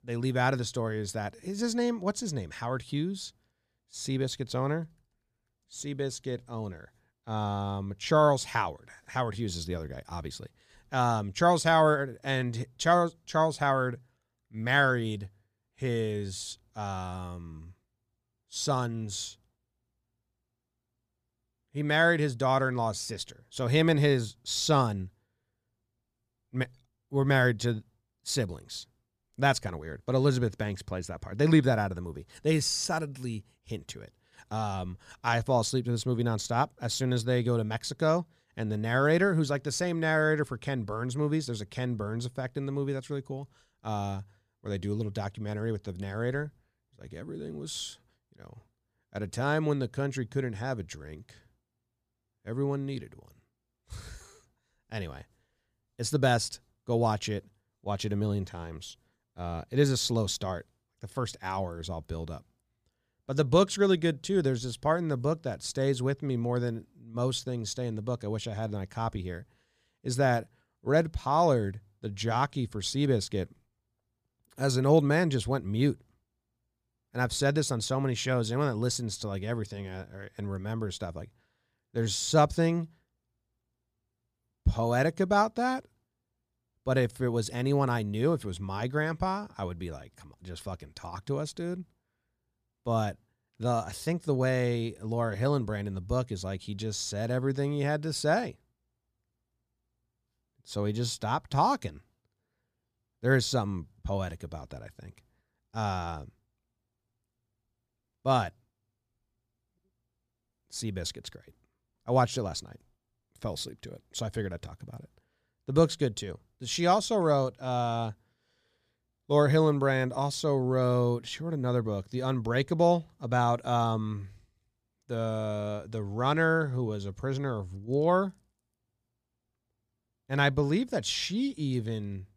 they leave out of the story is that is his name? What's his name? Howard Hughes? Seabiscuit's owner. Seabiscuit owner. Um Charles Howard. Howard Hughes is the other guy, obviously. Um, Charles Howard and Charles Charles Howard married his um, sons. He married his daughter-in-law's sister. So him and his son ma- were married to siblings. That's kind of weird. But Elizabeth Banks plays that part. They leave that out of the movie. They subtly hint to it. Um, I fall asleep to this movie nonstop. As soon as they go to Mexico. And the narrator, who's like the same narrator for Ken Burns movies, there's a Ken Burns effect in the movie that's really cool, uh, where they do a little documentary with the narrator. It's like everything was, you know, at a time when the country couldn't have a drink, everyone needed one. anyway, it's the best. Go watch it. Watch it a million times. Uh, it is a slow start. The first hours all build up. But the book's really good too. There's this part in the book that stays with me more than most things stay in the book. I wish I had my copy here. Is that Red Pollard, the jockey for Seabiscuit, as an old man just went mute? And I've said this on so many shows. Anyone that listens to like everything and remembers stuff like, there's something poetic about that. But if it was anyone I knew, if it was my grandpa, I would be like, come on, just fucking talk to us, dude. But the I think the way Laura Hillenbrand in the book is like he just said everything he had to say. So he just stopped talking. There is something poetic about that I think. Uh, but Sea Biscuit's great. I watched it last night. Fell asleep to it. So I figured I'd talk about it. The book's good too. She also wrote. Uh, Laura Hillenbrand also wrote. She wrote another book, *The Unbreakable*, about um, the the runner who was a prisoner of war. And I believe that she even